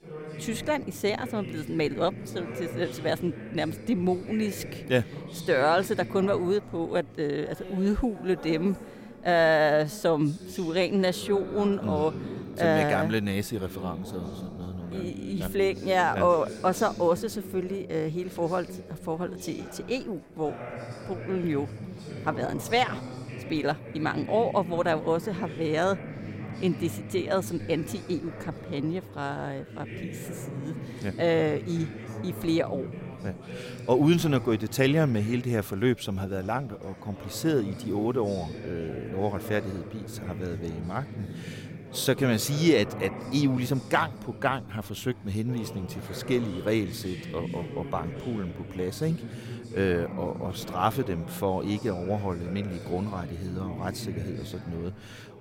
Tyskland især, som er blevet sådan malet op så, til at være sådan nærmest demonisk ja. størrelse der kun var ude på at øh, altså udhule dem øh, som suveræn nation mm. og som de øh, gamle nazi og sådan noget nogle gange i flæng ja, fling, ja. ja. Og, og så også selvfølgelig øh, hele forholdet forholdet til til EU hvor Polen jo har været en svær spiller i mange år, og hvor der også har været en decideret sådan, anti-EU-kampagne fra, fra PiS' side ja. øh, i, i flere år. Ja. Og uden så at gå i detaljer med hele det her forløb, som har været langt og kompliceret i de otte år, øh, lov PiS har været ved i magten, så kan man sige, at, at EU ligesom gang på gang har forsøgt med henvisning til forskellige regelsæt at, at, at banke Polen på plads, ikke? Øh, og, og straffe dem for ikke at overholde almindelige grundrettigheder og retssikkerhed og sådan noget.